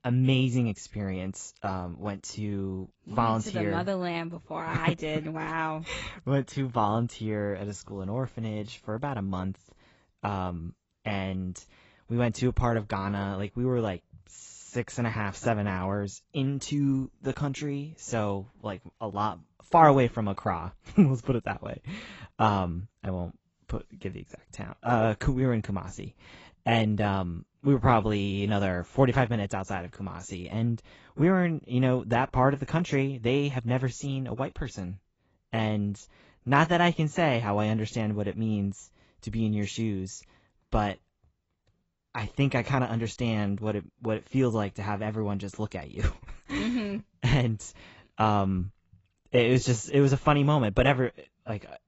amazing experience um went to you volunteer went to the motherland before I did wow went to volunteer at a school and orphanage for about a month. Um and we went to a part of Ghana, like we were like six and a half, seven hours into the country. So like a lot far away from Accra. Let's put it that way. Um I won't put give the exact town. Uh we were in Kumasi. And um we were probably another 45 minutes outside of Kumasi and we were in, you know, that part of the country, they have never seen a white person. And not that I can say how I understand what it means to be in your shoes, but I think I kind of understand what it, what it feels like to have everyone just look at you. Mm-hmm. and, um, it was just, it was a funny moment, but ever like